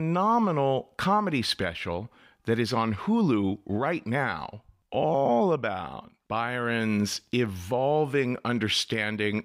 comedy special that is on Hulu right now, all about. Byron's evolving understanding